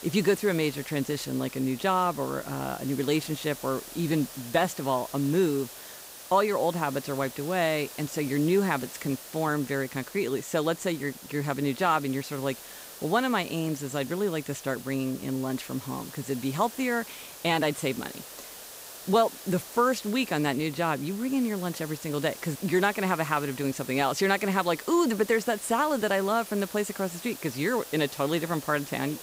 if you go through a major transition, like a new job or uh, a new relationship, or even best of all, a move, all your old habits are wiped away, and so your new habits can form very concretely. So, let's say you you have a new job, and you're sort of like, well, one of my aims is I'd really like to start bringing in lunch from home because it'd be healthier, and I'd save money. Well, the first week on that new job, you bring in your lunch every single day because you're not going to have a habit of doing something else. You're not going to have like, ooh, but there's that salad that I love from the place across the street because you're in a totally different part of town.